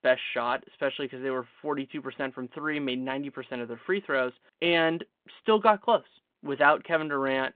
best shot, especially because they were 42% from three, made 90% of their free throws, and still got close without Kevin Durant